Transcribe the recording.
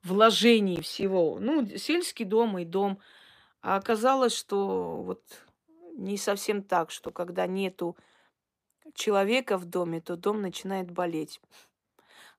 вложений всего. Ну, сельский дом и дом. А оказалось, что вот не совсем так, что когда нету человека в доме, то дом начинает болеть.